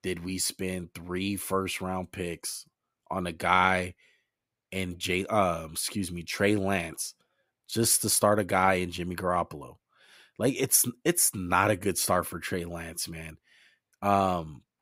did we spend three first round picks on a guy. And Jay, um, excuse me, Trey Lance, just to start a guy in Jimmy Garoppolo. Like, it's it's not a good start for Trey Lance, man. Um,